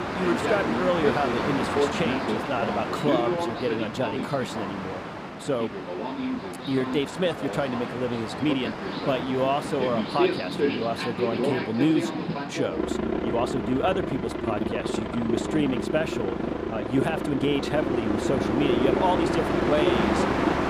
you were describing earlier how the industry's changed. It's not about clubs or getting on Johnny Carson anymore. So, you're Dave Smith. You're trying to make a living as a comedian, but you also are a podcaster. You also go on cable news shows. You also do other people's podcasts. You do a streaming special. Uh, you have to engage heavily with social media. You have all these different ways